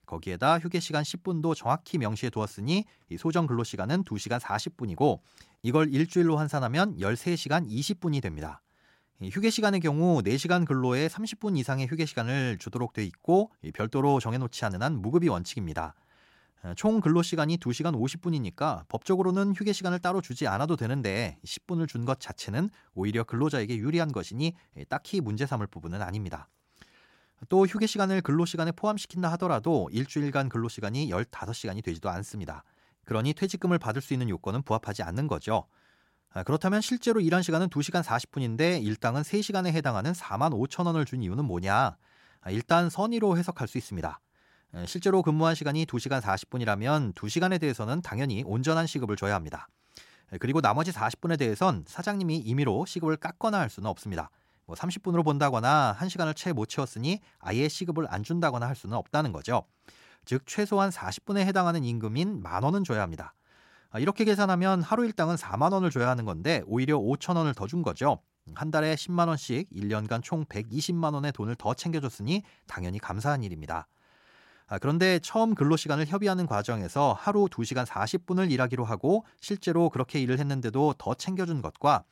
거기에다 휴게시간 10분도 정확히 명시해 두었으니 소정 근로시간은 2시간 40분이고 이걸 일주일로 환산하면 13시간 20분이 됩니다. 휴게시간의 경우 4시간 근로에 30분 이상의 휴게시간을 주도록 돼 있고 별도로 정해놓지 않은 한 무급이 원칙입니다. 총 근로시간이 2시간 50분이니까 법적으로는 휴게시간을 따로 주지 않아도 되는데 10분을 준것 자체는 오히려 근로자에게 유리한 것이니 딱히 문제 삼을 부분은 아닙니다. 또 휴게시간을 근로시간에 포함시킨다 하더라도 일주일간 근로시간이 15시간이 되지도 않습니다. 그러니 퇴직금을 받을 수 있는 요건은 부합하지 않는 거죠. 그렇다면 실제로 일한 시간은 2시간 40분인데 일당은 3시간에 해당하는 45,000원을 준 이유는 뭐냐? 일단 선의로 해석할 수 있습니다. 실제로 근무한 시간이 2시간 40분이라면 2시간에 대해서는 당연히 온전한 시급을 줘야 합니다. 그리고 나머지 40분에 대해서는 사장님이 임의로 시급을 깎거나 할 수는 없습니다. 뭐 30분으로 본다거나 1시간을 채못 채웠으니 아예 시급을 안 준다거나 할 수는 없다는 거죠. 즉, 최소한 40분에 해당하는 임금인 만 원은 줘야 합니다. 이렇게 계산하면 하루 일당은 4만 원을 줘야 하는 건데 오히려 5천 원을 더준 거죠. 한 달에 10만 원씩 1년간 총 120만 원의 돈을 더 챙겨줬으니 당연히 감사한 일입니다. 아, 그런데 처음 근로 시간을 협의하는 과정에서 하루 2시간 40분을 일하기로 하고 실제로 그렇게 일을 했는데도 더 챙겨준 것과